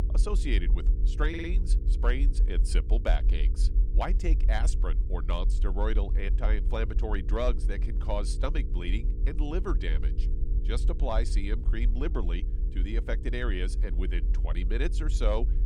associated with strains sprains and simple backaches why take aspirin or non-steroidal anti-inflammatory drugs that can cause stomach bleeding and liver damage just apply cm cream liberally to the affected areas, and within 20 minutes or so,